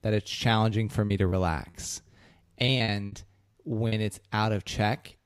that it's challenging for me to relax. And when it's out of check,